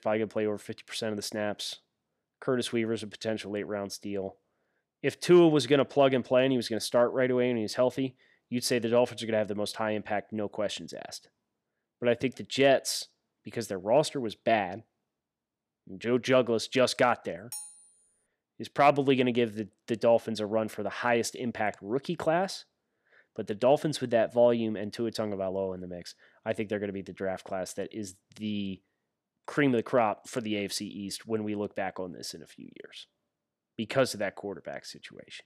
probably going to play over 50% of the snaps. Curtis Weaver is a potential late round steal. If Tua was going to plug and play and he was going to start right away and he's healthy, you'd say the Dolphins are going to have the most high impact, no questions asked. But I think the Jets, because their roster was bad, and Joe Douglas just got there is probably going to give the, the dolphins a run for the highest impact rookie class. But the dolphins with that volume and Tua Tagovailoa in the mix, I think they're going to be the draft class that is the cream of the crop for the AFC East when we look back on this in a few years because of that quarterback